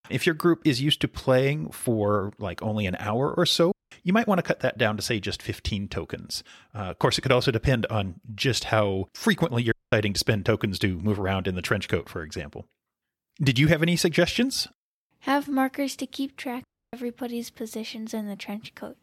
If your group is used to playing for like only an hour or so, you might want to cut that down to say just fifteen tokens. Uh, of course, it could also depend on just how frequently you're deciding to spend tokens to move around in the trench coat, for example. Did you have any suggestions? Have markers to keep track everybody's positions in the trench coat.